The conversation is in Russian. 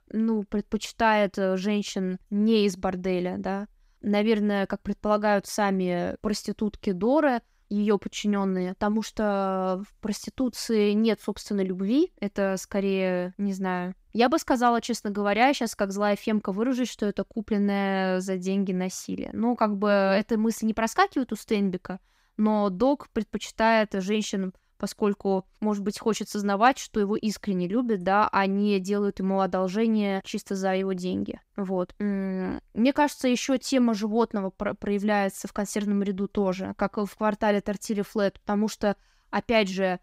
ну, предпочитает женщин не из борделя, да? Наверное, как предполагают сами проститутки Доры, ее подчиненные, потому что в проституции нет собственной любви. Это скорее, не знаю. Я бы сказала, честно говоря, сейчас как злая фемка выражусь, что это купленное за деньги насилие. Ну, как бы эта мысль не проскакивает у Стенбика, но Док предпочитает женщин поскольку, может быть, хочет сознавать, что его искренне любят, да, они а делают ему одолжение чисто за его деньги, вот. М-м-м. Мне кажется, еще тема животного про- проявляется в консервном ряду тоже, как и в квартале Тортили Флэт, потому что, опять же,